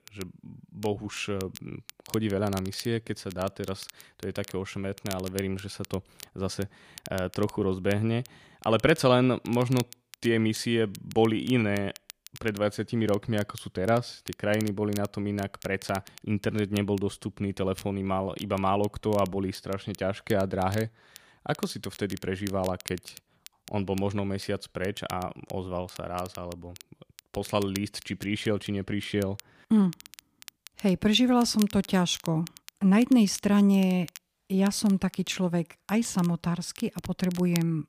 že Boh už chodí veľa na misie, keď sa dá teraz. To je také ošmetné, ale verím, že sa to zase e, trochu rozbehne. Ale predsa len možno tie misie boli iné pred 20 rokmi, ako sú teraz. Tie krajiny boli na tom inak, predsa internet nebol dostupný, telefóny mal iba málo kto a boli strašne ťažké a drahé. Ako si to vtedy prežívala, keď on bol možno mesiac preč a ozval sa raz alebo poslali list, či prišiel či neprišiel. Mm. Hej, prežívala som to ťažko. Na jednej strane, ja som taký človek aj samotársky a potrebujem